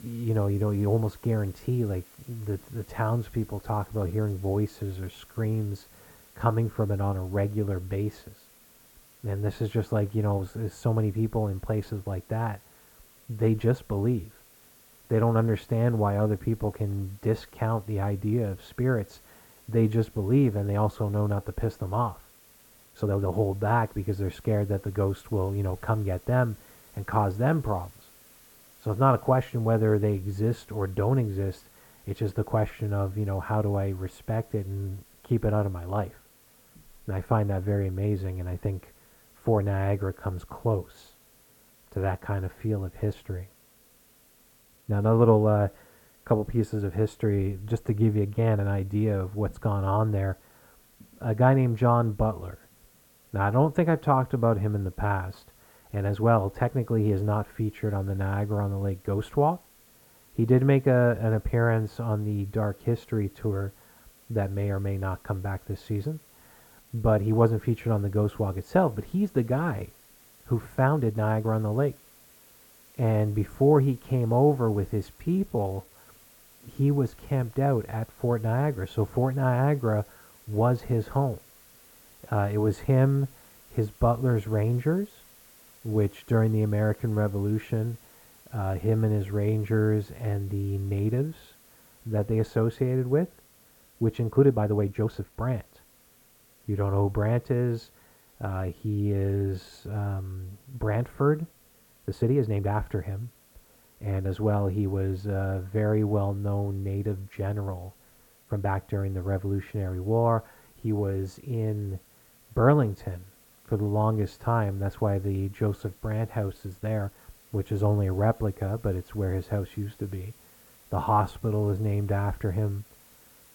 you know you know you almost guarantee like the the townspeople talk about hearing voices or screams coming from it on a regular basis and this is just like you know so many people in places like that they just believe they don't understand why other people can discount the idea of spirits they just believe and they also know not to piss them off so they'll hold back because they're scared that the ghost will, you know, come get them and cause them problems. So it's not a question whether they exist or don't exist. It's just a question of, you know, how do I respect it and keep it out of my life? And I find that very amazing. And I think Fort Niagara comes close to that kind of feel of history. Now another little uh, couple pieces of history just to give you again an idea of what's gone on there. A guy named John Butler. Now, I don't think I've talked about him in the past. And as well, technically, he is not featured on the Niagara on the Lake Ghost Walk. He did make a, an appearance on the Dark History Tour that may or may not come back this season. But he wasn't featured on the Ghost Walk itself. But he's the guy who founded Niagara on the Lake. And before he came over with his people, he was camped out at Fort Niagara. So, Fort Niagara was his home uh, it was him his butler's rangers which during the american revolution uh, him and his rangers and the natives that they associated with which included by the way joseph brant you don't know who brant is uh, he is um, brantford the city is named after him and as well he was a very well known native general from back during the Revolutionary War. He was in Burlington for the longest time. That's why the Joseph Brandt House is there, which is only a replica, but it's where his house used to be. The hospital is named after him,